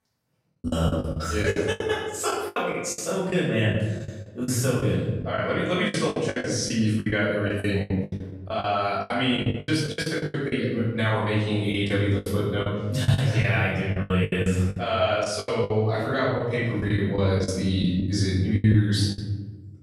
love yeah so fucking so good man it was so good all right let me let me just double check to see if we got everything uh i mean just just to quickly now we're making aew the footnote yeah i didn't mean, really it is uh, so i forgot what pay per view it was the is it new year's